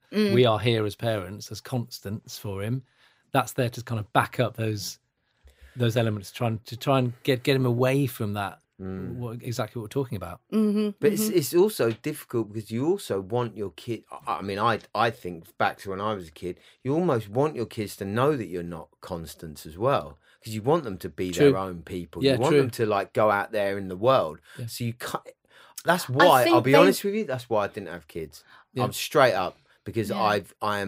we are here as parents, as constants for him. That's there to kind of back up those, those elements, trying to try and get, get him away from that. Mm. What, exactly what we're talking about, mm-hmm. but mm-hmm. It's, it's also difficult because you also want your kid. I mean, I I think back to when I was a kid. You almost want your kids to know that you're not constants as well, because you want them to be true. their own people. Yeah, you want true. them to like go out there in the world. Yeah. So you, can't, that's why I'll be they've... honest with you. That's why I didn't have kids. Yeah. I'm straight up because yeah. I've I